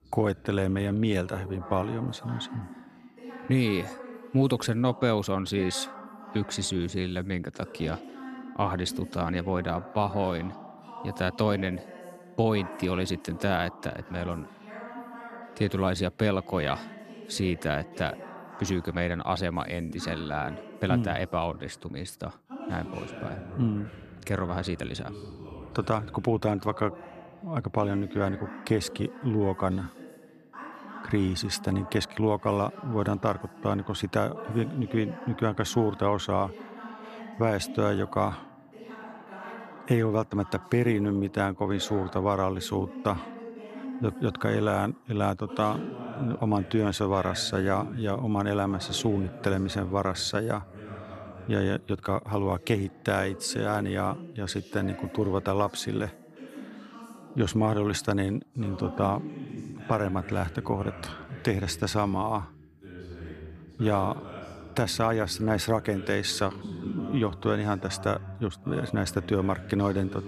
koettelee meidän mieltä hyvin paljon. Mä sanoisin. Niin, muutoksen nopeus on siis yksi syy sille, minkä takia ahdistutaan ja voidaan pahoin. Ja tämä toinen pointti oli sitten tämä, että, että meillä on tietynlaisia pelkoja siitä, että Pysyykö meidän asema entisellään? Pelätään mm. epäonnistumista näin poispäin. Mm. Kerro vähän siitä lisää. Tota, kun puhutaan nyt vaikka aika paljon nykyään keskiluokan kriisistä, niin keskiluokalla voidaan tarkoittaa sitä hyvin nykyään suurta osaa väestöä, joka ei ole välttämättä perinyt mitään kovin suurta varallisuutta, jotka elää. elää oman työnsä varassa ja, ja, oman elämässä suunnittelemisen varassa ja, ja, ja, jotka haluaa kehittää itseään ja, ja sitten niin turvata lapsille, jos mahdollista, niin, niin tota, paremmat lähtökohdat tehdä sitä samaa. Ja tässä ajassa näissä rakenteissa, johtuen ihan tästä just näistä työmarkkinoiden